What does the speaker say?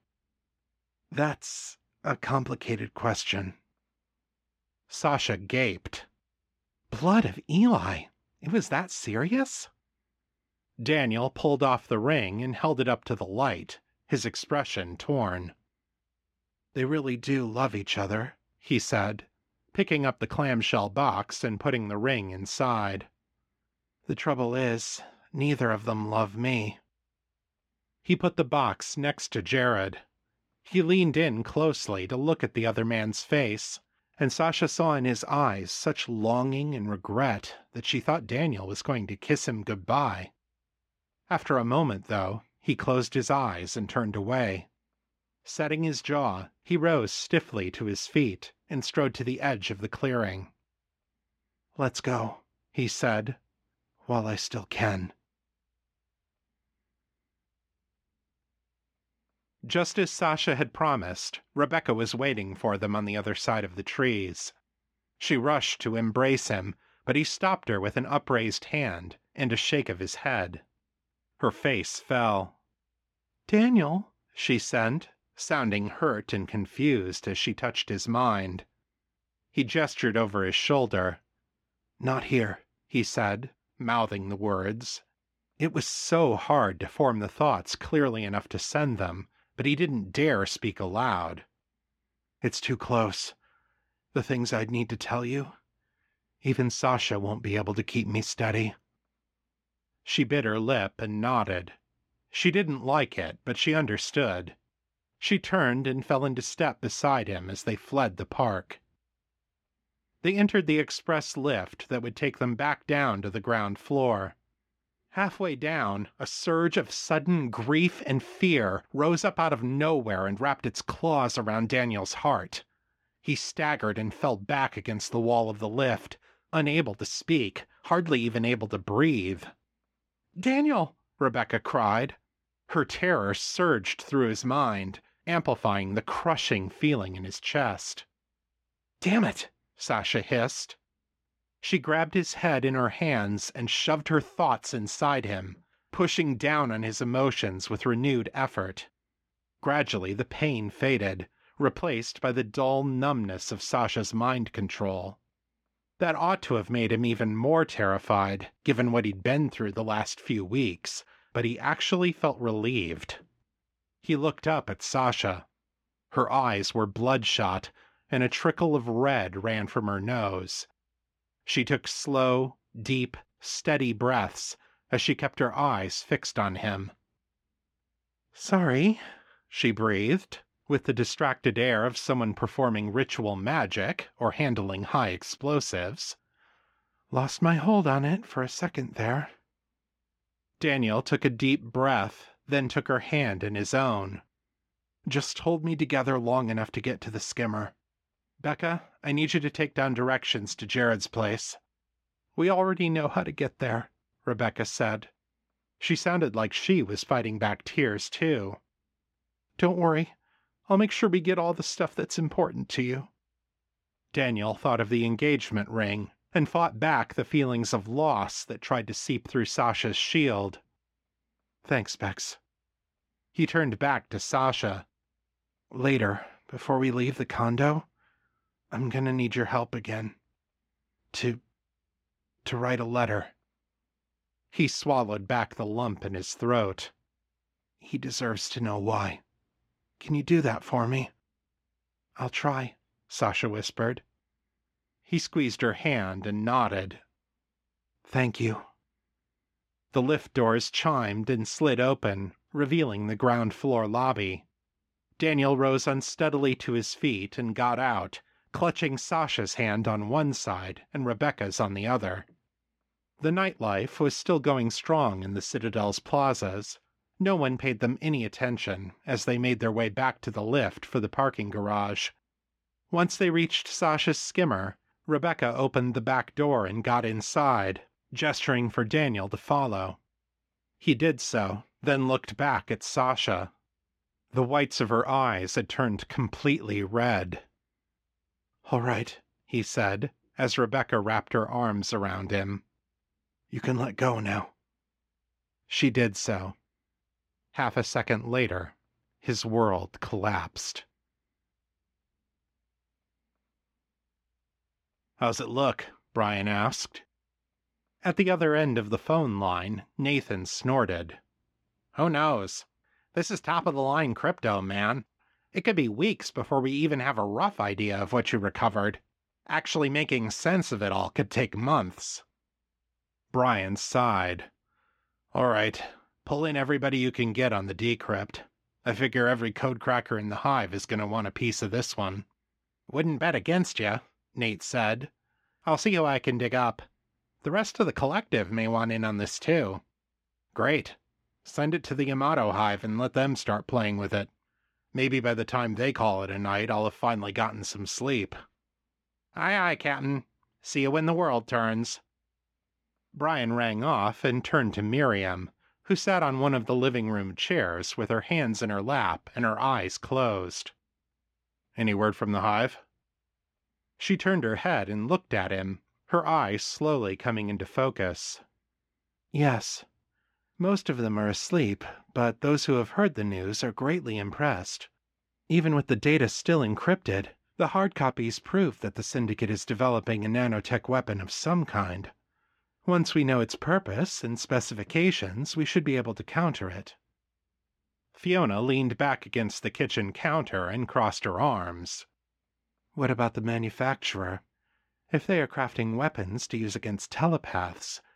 That's a complicated question. Sasha gaped. Blood of Eli? It was that serious? Daniel pulled off the ring and held it up to the light, his expression torn. They really do love each other, he said, picking up the clamshell box and putting the ring inside. The trouble is, neither of them love me. He put the box next to Jared. He leaned in closely to look at the other man's face, and Sasha saw in his eyes such longing and regret that she thought Daniel was going to kiss him goodbye. After a moment, though, he closed his eyes and turned away. Setting his jaw, he rose stiffly to his feet and strode to the edge of the clearing. Let's go, he said, while I still can. Just as Sasha had promised, Rebecca was waiting for them on the other side of the trees. She rushed to embrace him, but he stopped her with an upraised hand and a shake of his head. Her face fell. Daniel, she sent, sounding hurt and confused as she touched his mind. He gestured over his shoulder. Not here, he said, mouthing the words. It was so hard to form the thoughts clearly enough to send them, but he didn't dare speak aloud. It's too close. The things I'd need to tell you. Even Sasha won't be able to keep me steady. She bit her lip and nodded. She didn't like it, but she understood. She turned and fell into step beside him as they fled the park. They entered the express lift that would take them back down to the ground floor. Halfway down, a surge of sudden grief and fear rose up out of nowhere and wrapped its claws around Daniel's heart. He staggered and fell back against the wall of the lift, unable to speak, hardly even able to breathe. Daniel! Rebecca cried. Her terror surged through his mind, amplifying the crushing feeling in his chest. Damn it! Sasha hissed. She grabbed his head in her hands and shoved her thoughts inside him, pushing down on his emotions with renewed effort. Gradually, the pain faded, replaced by the dull numbness of Sasha's mind control. That ought to have made him even more terrified, given what he'd been through the last few weeks, but he actually felt relieved. He looked up at Sasha. Her eyes were bloodshot, and a trickle of red ran from her nose. She took slow, deep, steady breaths as she kept her eyes fixed on him. Sorry, she breathed. With the distracted air of someone performing ritual magic or handling high explosives. Lost my hold on it for a second there. Daniel took a deep breath, then took her hand in his own. Just hold me together long enough to get to the skimmer. Becca, I need you to take down directions to Jared's place. We already know how to get there, Rebecca said. She sounded like she was fighting back tears, too. Don't worry. I'll make sure we get all the stuff that's important to you. Daniel thought of the engagement ring and fought back the feelings of loss that tried to seep through Sasha's shield. "Thanks, Bex." He turned back to Sasha. "Later, before we leave the condo, I'm going to need your help again to to write a letter." He swallowed back the lump in his throat. He deserves to know why can you do that for me? I'll try, Sasha whispered. He squeezed her hand and nodded. Thank you. The lift doors chimed and slid open, revealing the ground floor lobby. Daniel rose unsteadily to his feet and got out, clutching Sasha's hand on one side and Rebecca's on the other. The nightlife was still going strong in the Citadel's plazas. No one paid them any attention as they made their way back to the lift for the parking garage. Once they reached Sasha's skimmer, Rebecca opened the back door and got inside, gesturing for Daniel to follow. He did so, then looked back at Sasha. The whites of her eyes had turned completely red. All right, he said, as Rebecca wrapped her arms around him. You can let go now. She did so. Half a second later, his world collapsed. How's it look? Brian asked. At the other end of the phone line, Nathan snorted. Who knows? This is top of the line crypto, man. It could be weeks before we even have a rough idea of what you recovered. Actually, making sense of it all could take months. Brian sighed. All right. Pull in everybody you can get on the decrypt. I figure every code cracker in the hive is gonna want a piece of this one. Wouldn't bet against ya, Nate said. I'll see how I can dig up. The rest of the collective may want in on this too. Great. Send it to the Yamato hive and let them start playing with it. Maybe by the time they call it a night, I'll have finally gotten some sleep. Aye, aye, Captain. See you when the world turns. Brian rang off and turned to Miriam. Who sat on one of the living room chairs with her hands in her lap and her eyes closed? Any word from the hive? She turned her head and looked at him, her eyes slowly coming into focus. Yes. Most of them are asleep, but those who have heard the news are greatly impressed. Even with the data still encrypted, the hard copies prove that the syndicate is developing a nanotech weapon of some kind. Once we know its purpose and specifications, we should be able to counter it. Fiona leaned back against the kitchen counter and crossed her arms. What about the manufacturer? If they are crafting weapons to use against telepaths,